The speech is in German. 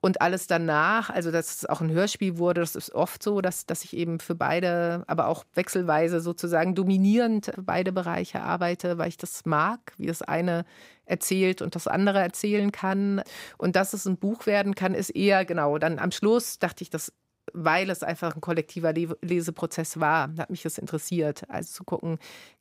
Und alles danach, also dass es auch ein Hörspiel wurde, das ist oft so, dass, dass ich eben für beide, aber auch wechselweise sozusagen dominierend für beide Bereiche arbeite, weil ich das mag, wie das eine erzählt und das andere erzählen kann. Und dass es ein Buch werden kann, ist eher genau. Dann am Schluss dachte ich, dass, weil es einfach ein kollektiver Leseprozess war, hat mich das interessiert. Also zu gucken,